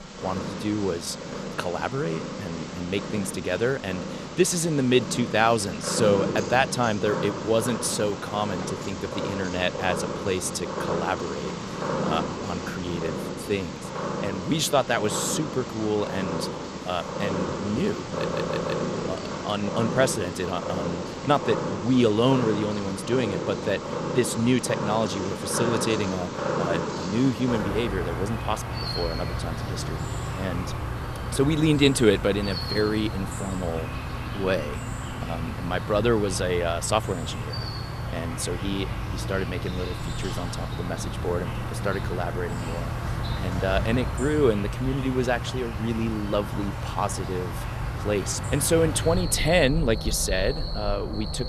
wanted to do was. Collaborate and and make things together, and this is in the mid two thousands. So at that time, there it wasn't so common to think of the internet as a place to collaborate uh, on creative things, and we just thought that was super cool and uh, and new, uh, un- unprecedented. On um, not that we alone were the only ones doing it, but that this new technology were facilitating a a, a new human behavior that wasn't possible before in other times in history, and. So we leaned into it, but in a very informal way. Um, and my brother was a uh, software engineer, and so he he started making little features on top of the message board, and people started collaborating more, and uh, and it grew. and The community was actually a really lovely, positive place. And so in twenty ten, like you said, uh, we